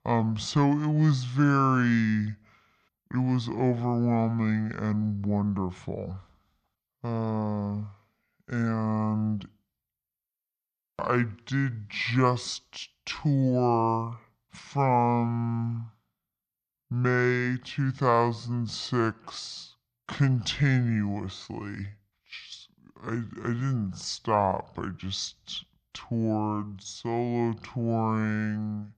Um, so it was very it was overwhelming and wonderful. Uh, and I did just tour from May 2006 continuously. Just, I, I didn't stop. I just toured, solo touring